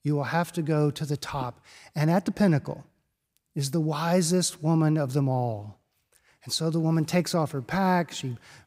You will have to go to the top. And at the pinnacle is the wisest woman of them all. And so the woman takes off her pack, she